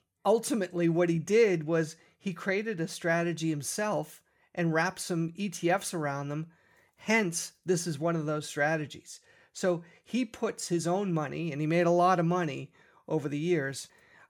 Ultimately, what he did was he created a strategy himself and wrapped some ETFs around them. Hence, this is one of those strategies. So he puts his own money, and he made a lot of money over the years.